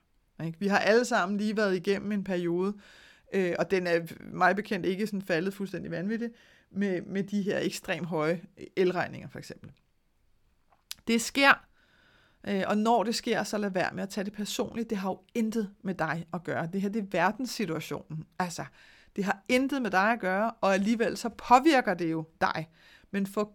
Ikke? Vi har alle sammen lige været igennem en periode, øh, og den er mig bekendt ikke sådan faldet fuldstændig vanvittig, med, med de her ekstrem høje elregninger for eksempel. Det sker. Og når det sker, så lad være med at tage det personligt. Det har jo intet med dig at gøre. Det her det er verdenssituationen. Altså, det har intet med dig at gøre, og alligevel så påvirker det jo dig. Men for